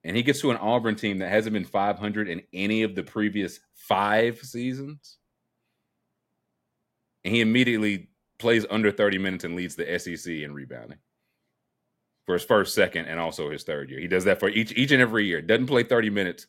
and he gets to an auburn team that hasn't been 500 in any of the previous five seasons and he immediately plays under 30 minutes and leads the sec in rebounding for his first second and also his third year he does that for each each and every year doesn't play 30 minutes